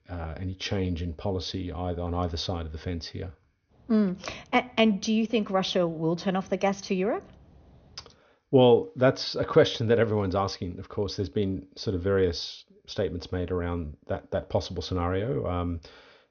uh, any change in policy either on either side of the fence here. Mm. And, and do you think Russia will turn off the gas to Europe? Well, that's a question that everyone's asking. Of course, there's been sort of various statements made around that that possible scenario. Um,